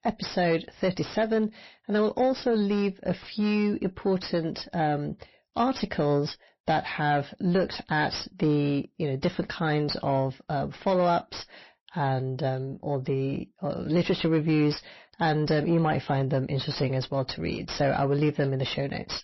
episode 37. And I will also leave a few important um, articles that have looked at the you know different kinds of um, follow ups. And um, all the uh, literature reviews, and um, you might find them interesting as well to read. So I will leave them in the show notes.